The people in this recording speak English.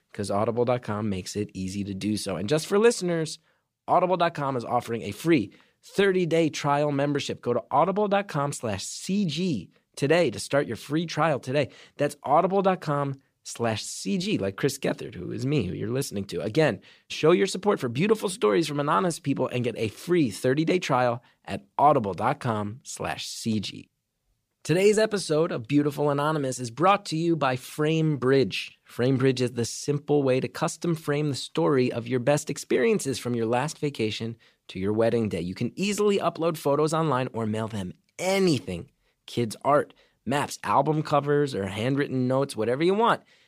because audible.com makes it easy to do so. And just for listeners, audible.com is offering a free 30 day trial membership. Go to audible.com slash CG today to start your free trial today. That's audible.com. Slash CG, like Chris Gethard, who is me, who you're listening to. Again, show your support for beautiful stories from anonymous people and get a free 30 day trial at audible.com slash CG. Today's episode of Beautiful Anonymous is brought to you by FrameBridge. FrameBridge is the simple way to custom frame the story of your best experiences from your last vacation to your wedding day. You can easily upload photos online or mail them anything kids' art, maps, album covers, or handwritten notes, whatever you want.